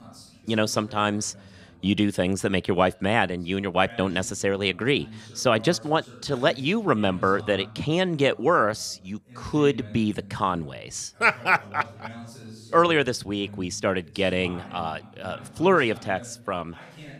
you know sometimes you do things that make your wife mad, and you and your wife don't necessarily agree. So, I just want to let you remember that it can get worse. You could be the Conways. Earlier this week, we started getting a, a flurry of texts from